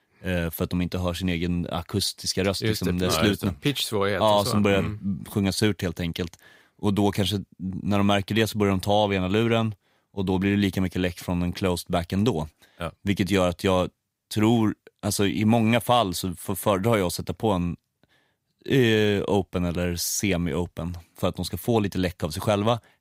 för att de inte hör sin egen akustiska röst. Liksom det, det Pitchsvårigheter. Ja, så. som börjar mm. sjunga surt helt enkelt. Och då kanske, när de märker det, så börjar de ta av ena luren och då blir det lika mycket läck från en closed back ändå. Ja. Vilket gör att jag tror, alltså i många fall så föredrar för jag att sätta på en open eller semi-open för att de ska få lite läck av sig själva.